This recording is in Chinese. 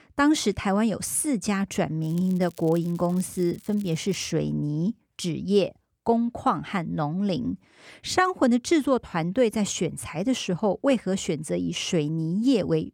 当时台湾有四家转民营的国营公司，分别是水泥、纸业、工矿和农林。《商魂》的制作团队在选材的时候，为何选择以水泥业为